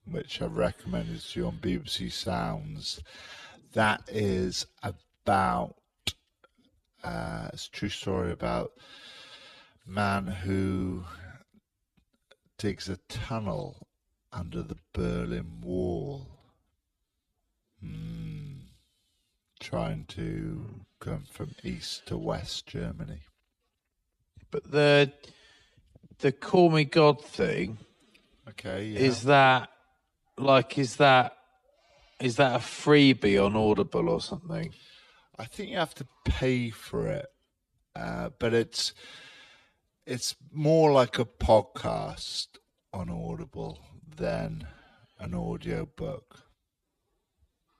which I've recommended to you on BBC Sounds. That is about. Uh, it's a true story about a man who digs a tunnel under the Berlin Wall. Hmm trying to come from east to West Germany but the the call me God thing okay yeah. is that like is that is that a freebie on audible or something I think you have to pay for it uh, but it's it's more like a podcast on audible than an audio book